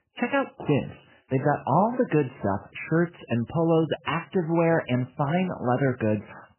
Check out Quince. They've got all the good stuff shirts and polos, activewear, and fine leather goods,